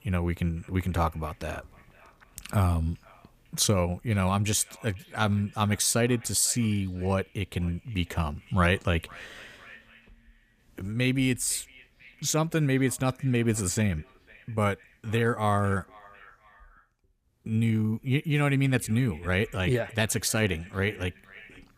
you know we can we can talk about that um so you know i'm just i'm i'm excited to see what it can become right like maybe it's something maybe it's nothing maybe it's the same but there are new you know what i mean that's new right like yeah. that's exciting right like